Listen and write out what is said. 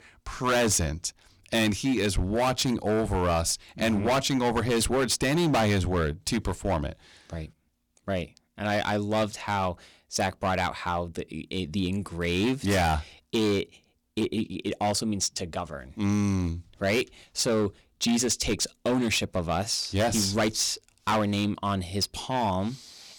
present, and he is watching over us mm-hmm. and watching over his word, standing by his word to perform it. Right, right. And I I loved how Zach brought out how the the engraved. Yeah. It it, it also means to govern. Mm. Right. So. Jesus takes ownership of us yes He writes our name on his palm